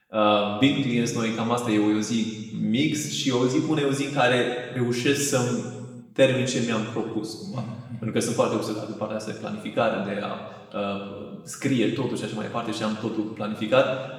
vin clienți noi, cam asta e, e o zi mix și o zi bună e o zi în care reușesc să-mi termin ce mi-am propus cumva, uh-huh. Uh-huh. pentru că sunt foarte obsedat pe partea asta de planificare, de a uh, scrie totul și așa mai departe și am totul planificat